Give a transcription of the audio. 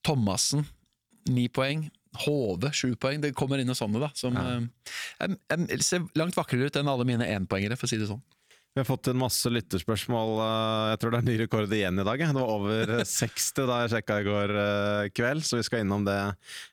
Thomassen. 9 poeng. HV, sju poeng, det kommer inn noen sånne da som ja. um, um, Ser langt vakrere ut enn alle mine enpoengere, for å si det sånn. Vi har fått inn masse lytterspørsmål, uh, jeg tror det er ny rekord igjen i dag. Jeg. Det var over 60 da jeg sjekka i går uh, kveld, så vi skal innom det